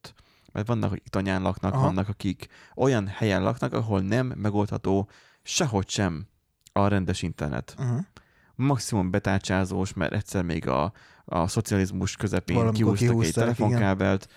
Mert Vannak, itt anyán laknak, Aha. vannak, akik olyan helyen laknak, ahol nem megoldható sehogy sem a rendes internet. Aha maximum betárcsázós, mert egyszer még a, a szocializmus közepén Valamikor kihúztak ki húsz egy húsz telefonkábelt,